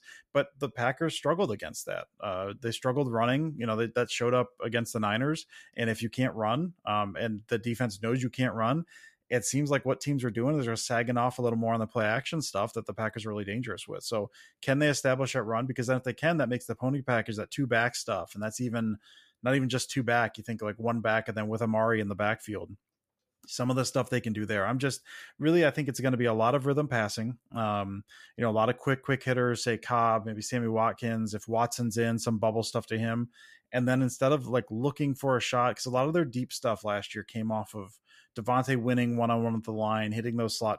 but the Packers struggled against that. Uh, they struggled running. You know, they, that showed up against the Niners. And if you can't run, um, and the defense knows you can't run. It seems like what teams are doing is they're sagging off a little more on the play action stuff that the packers are really dangerous with. So can they establish that run? Because then if they can, that makes the pony packers that two back stuff. And that's even not even just two back, you think like one back and then with Amari in the backfield. Some of the stuff they can do there. I'm just really, I think it's going to be a lot of rhythm passing. Um, you know, a lot of quick, quick hitters, say Cobb, maybe Sammy Watkins, if Watson's in, some bubble stuff to him. And then instead of like looking for a shot because a lot of their deep stuff last year came off of Devonte winning one- on- one with the line, hitting those